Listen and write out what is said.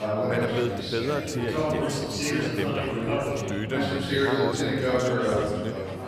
Man er blevet bedre til at identificere dem, der har brug for støtte, men vi har også en generation af unge,